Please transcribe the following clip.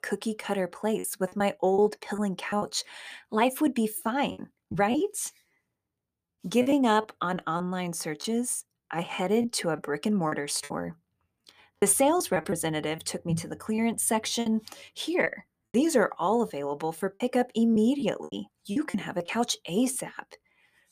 cookie cutter place with my old pilling couch. Life would be fine, right? Giving up on online searches, I headed to a brick and mortar store. The sales representative took me to the clearance section. Here, these are all available for pickup immediately. You can have a couch ASAP.